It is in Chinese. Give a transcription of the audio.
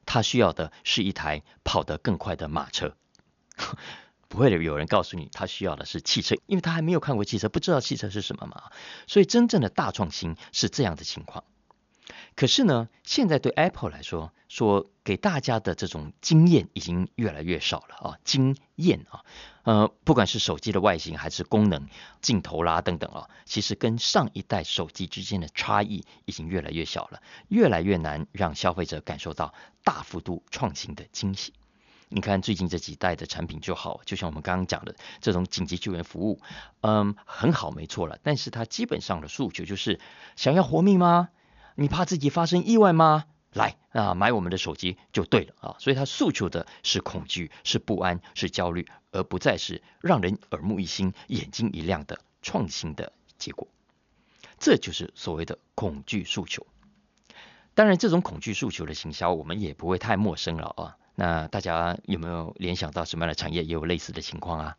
他需要的是一台跑得更快的马车。”不会有人告诉你，他需要的是汽车，因为他还没有看过汽车，不知道汽车是什么嘛。所以真正的大创新是这样的情况。可是呢，现在对 Apple 来说，说给大家的这种经验已经越来越少了啊，经验啊，呃，不管是手机的外形还是功能、镜头啦等等啊，其实跟上一代手机之间的差异已经越来越小了，越来越难让消费者感受到大幅度创新的惊喜。你看最近这几代的产品就好，就像我们刚刚讲的这种紧急救援服务，嗯，很好，没错了。但是它基本上的诉求就是想要活命吗？你怕自己发生意外吗？来啊，买我们的手机就对了啊！所以它诉求的是恐惧、是不安、是焦虑，而不再是让人耳目一新、眼睛一亮的创新的结果。这就是所谓的恐惧诉求。当然，这种恐惧诉求的行销，我们也不会太陌生了啊。那大家有没有联想到什么样的产业也有类似的情况啊